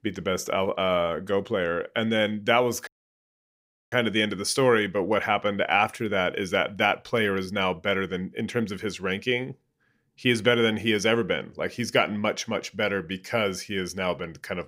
beat the best Al- uh, Go player. And then that was kind of the end of the story. But what happened after that is that that player is now better than in terms of his ranking. He is better than he has ever been. Like he's gotten much, much better because he has now been kind of